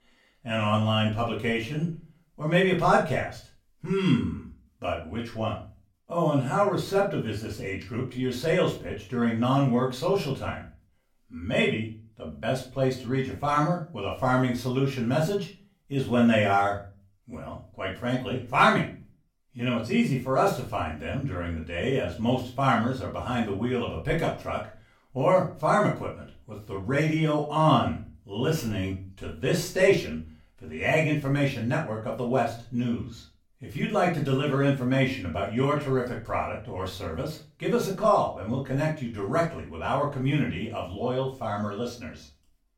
an online publication, or maybe a podcast. Hmm. But which one? Oh, and how receptive is this age group to your sales pitch during non work social time? Maybe the best place to reach a farmer with a farming solution message is when they are, well, quite frankly, farming. You know, it's easy for us to find them during the day, as most farmers are behind the wheel of a pickup truck or farm equipment with the radio on, listening to this station for the Ag Information Network of the West News. If you'd like to deliver information about your terrific product or service, give us a call and we'll connect you directly with our community of loyal farmer listeners.